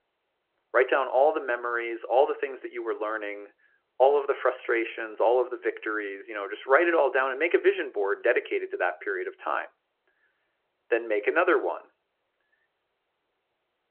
write down all the memories all the things that you were learning all of the frustrations all of the victories you know just write it all down and make a vision board dedicated to that period of time then make another one